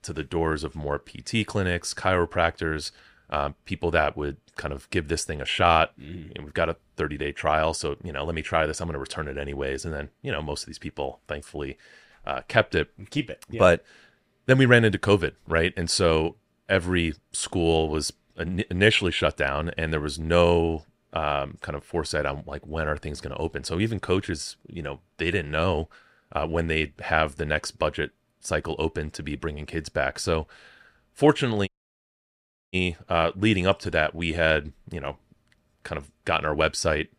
the doors of more PT clinics, chiropractors, uh, people that would kind of give this thing a shot. Mm. and We've got a 30 day trial. So, you know, let me try this. I'm going to return it anyways. And then, you know, most of these people thankfully uh, kept it. Keep it. Yeah. But then we ran into COVID, right? And so every school was in- initially shut down and there was no um, kind of foresight on like when are things going to open. So even coaches, you know, they didn't know uh, when they'd have the next budget. Cycle open to be bringing kids back. So, fortunately, uh, leading up to that, we had, you know, kind of gotten our website